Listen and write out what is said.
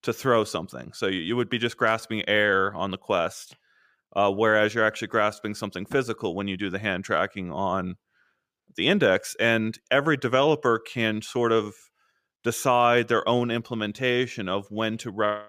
to throw something so you, you would be just grasping air on the quest uh whereas you're actually grasping something physical when you do the hand tracking on the index and every developer can sort of decide their own implementation of when to